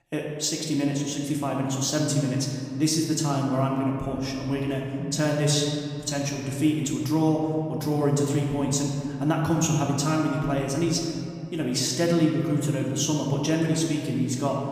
at sixty minutes or sixty five minutes or seventy minutes, this is the time where I'm gonna push and we're gonna mm. turn this potential defeat into a draw or draw into three points. And and that comes from having time with your players. And he's you know he's steadily recruited over the summer, but generally speaking, he's got